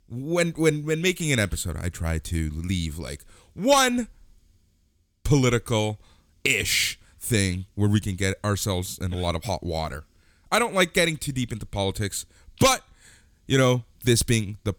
when when when making an episode i try to leave like one political ish thing where we can get ourselves in a lot of hot water I don't like getting too deep into politics, but you know, this being the